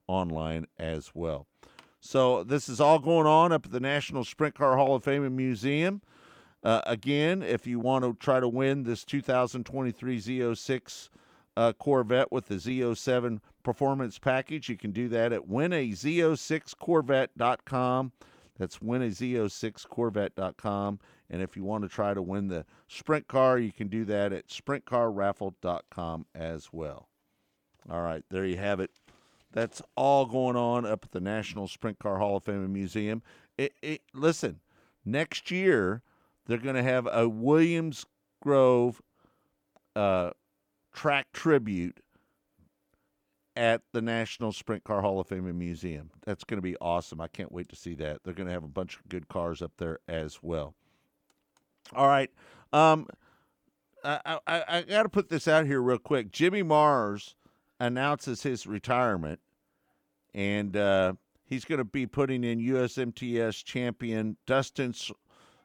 online as well. So, this is all going on up at the National Sprint Car Hall of Fame and Museum. Uh, again, if you want to try to win this 2023 Z06 uh, Corvette with the Z07 Performance Package, you can do that at winaz06corvette.com. That's winaz06corvette.com, and if you want to try to win the sprint car, you can do that at sprintcarraffle.com as well. All right, there you have it. That's all going on up at the National Sprint Car Hall of Fame and Museum. It, it, listen, next year they're going to have a Williams Grove uh, track tribute. At the National Sprint Car Hall of Fame and Museum. That's going to be awesome. I can't wait to see that. They're going to have a bunch of good cars up there as well. All right. Um, I, I, I got to put this out here real quick. Jimmy Mars announces his retirement, and uh, he's going to be putting in USMTS champion Dustin